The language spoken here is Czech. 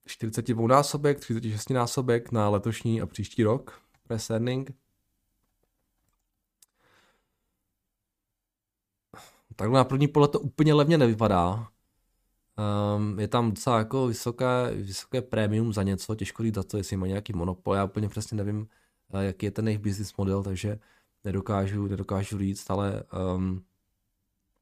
42 násobek, 36 násobek na letošní a příští rok. pre earning. Takhle na první pohled to úplně levně nevypadá. Um, je tam docela jako vysoké, vysoké premium za něco, těžko říct za to, jestli jim má nějaký monopol, já úplně přesně nevím, jaký je ten jejich business model, takže nedokážu říct, nedokážu ale um,